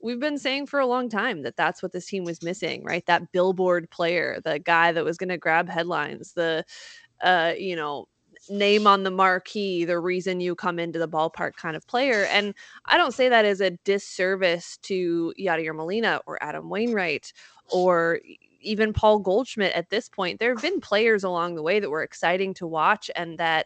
we've been saying for a long time that that's what this team was missing right that billboard player the guy that was going to grab headlines the uh you know name on the marquee the reason you come into the ballpark kind of player and i don't say that as a disservice to Yadier molina or adam wainwright or even Paul Goldschmidt, at this point, there have been players along the way that were exciting to watch and